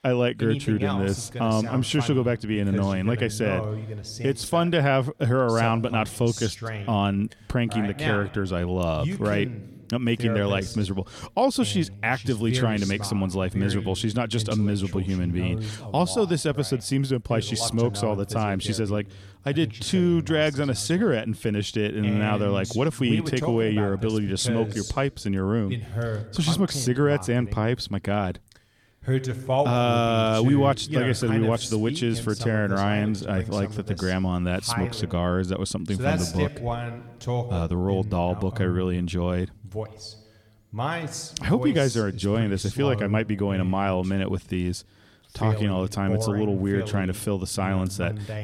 I like Gertrude in this. Um I'm sure she'll go back to being annoying. Like I said, it's fun to have her around but not focused on pranking the characters I love, right? Not making their life miserable. Also, she's actively trying to make someone's life miserable. She's not just a miserable human being. Also, this episode seems to imply she smokes all the time. She says, like, I did two drags on a cigarette and finished it. And now they're like, what if we take away your ability to smoke your pipes in your room? So she smokes cigarettes and pipes? My God. Uh, we watched, like I said, we watched The Witches for Taryn Ryans. I like that the grandma on that smoked cigars. That was something from the book. Uh, the Roald Doll book I really enjoyed. I hope you guys are enjoying this. I feel like I might be going a mile a minute with these talking all the time. It's a little weird trying to fill the silence that,